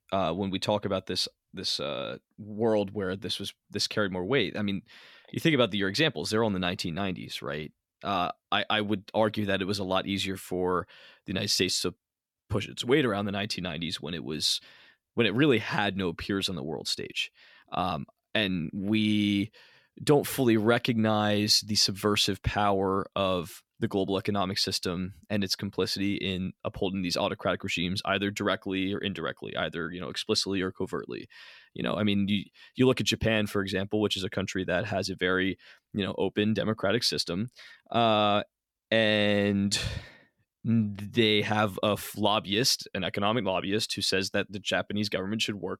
uh, when we talk about this this uh, world, where this was this carried more weight. I mean, you think about the, your examples; they're all in the 1990s, right? Uh, I, I would argue that it was a lot easier for the United States to push its weight around the 1990s when it was when it really had no peers on the world stage, um, and we don't fully recognize the subversive power of. The global economic system and its complicity in upholding these autocratic regimes, either directly or indirectly, either you know explicitly or covertly. You know, I mean, you, you look at Japan, for example, which is a country that has a very you know open democratic system, uh, and they have a lobbyist, an economic lobbyist, who says that the Japanese government should